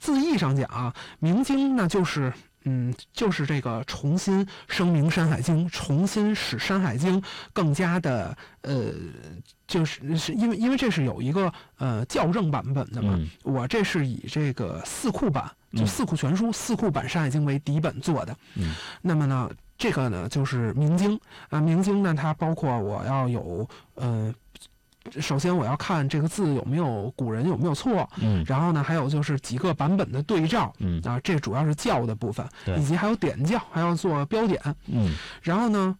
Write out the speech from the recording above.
字义上讲啊，明经那就是嗯，就是这个重新声明《山海经》，重新使《山海经》更加的呃。就是是因为因为这是有一个呃校正版本的嘛、嗯，我这是以这个四库版、嗯、就是、四库全书四库版《山海经》为底本做的、嗯。那么呢，这个呢就是明经啊，明经呢它包括我要有呃，首先我要看这个字有没有古人有没有错，嗯，然后呢还有就是几个版本的对照，嗯啊，这主要是教的部分，对，以及还有点教，还要做标点，嗯，然后呢